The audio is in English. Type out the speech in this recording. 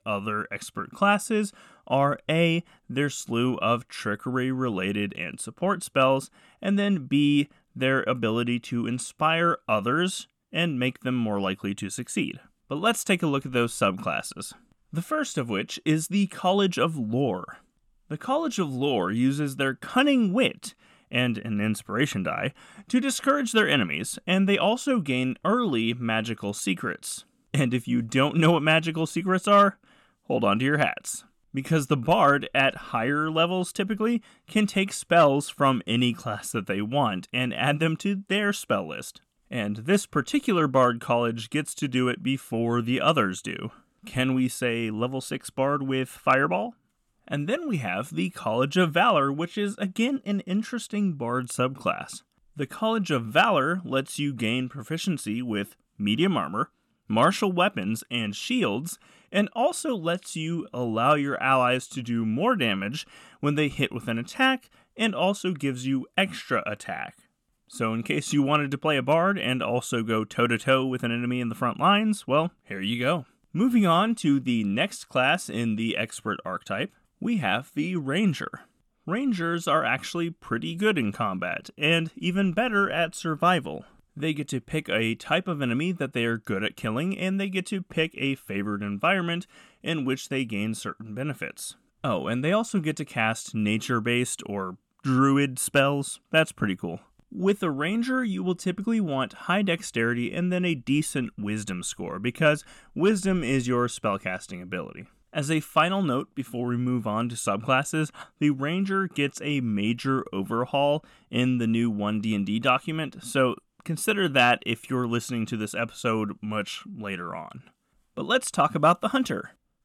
other expert classes are a their slew of trickery related and support spells and then b their ability to inspire others and make them more likely to succeed. But let's take a look at those subclasses. The first of which is the College of Lore. The College of Lore uses their cunning wit and an inspiration die to discourage their enemies, and they also gain early magical secrets. And if you don't know what magical secrets are, hold on to your hats. Because the bard at higher levels typically can take spells from any class that they want and add them to their spell list. And this particular bard college gets to do it before the others do. Can we say level 6 bard with fireball? And then we have the College of Valor, which is again an interesting bard subclass. The College of Valor lets you gain proficiency with medium armor, martial weapons, and shields. And also lets you allow your allies to do more damage when they hit with an attack, and also gives you extra attack. So, in case you wanted to play a bard and also go toe to toe with an enemy in the front lines, well, here you go. Moving on to the next class in the expert archetype, we have the Ranger. Rangers are actually pretty good in combat, and even better at survival they get to pick a type of enemy that they are good at killing and they get to pick a favored environment in which they gain certain benefits. Oh, and they also get to cast nature-based or druid spells. That's pretty cool. With a ranger, you will typically want high dexterity and then a decent wisdom score because wisdom is your spellcasting ability. As a final note before we move on to subclasses, the ranger gets a major overhaul in the new one D&D document, so Consider that if you're listening to this episode much later on. But let's talk about the Hunter.